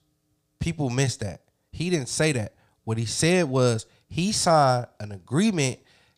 People miss that. He didn't say that. What he said was he signed an agreement